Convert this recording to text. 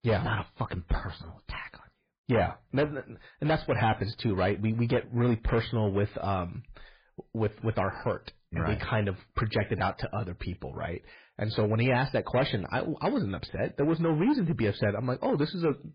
Yeah. it's not a fucking personal attack on you. Yeah, and, that, and that's what happens too, right? We we get really personal with um with with our hurt. And be right. kind of projected out to other people, right? And so when he asked that question, I, I wasn't upset. There was no reason to be upset. I'm like, oh, this is a